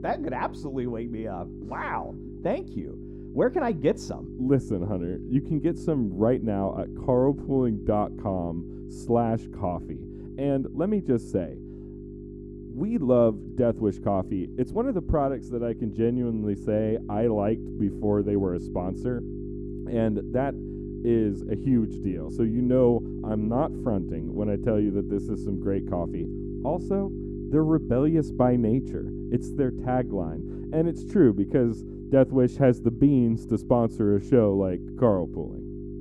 that could absolutely wake me up wow thank you where can i get some listen hunter you can get some right now at carlpooling.com slash coffee and let me just say we love death wish coffee it's one of the products that i can genuinely say i liked before they were a sponsor and that is a huge deal so you know i'm not fronting when i tell you that this is some great coffee also they're rebellious by nature it's their tagline and it's true because Deathwish has the beans to sponsor a show like Carlpooling.